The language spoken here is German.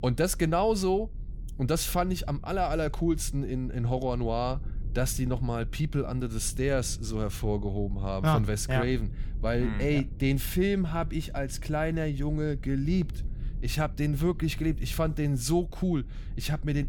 und das genauso. Und das fand ich am aller, aller coolsten in, in Horror Noir, dass die nochmal People Under the Stairs so hervorgehoben haben ah, von Wes Craven. Ja. Weil, hm, ey, ja. den Film habe ich als kleiner Junge geliebt. Ich hab den wirklich geliebt. Ich fand den so cool. Ich hab mir den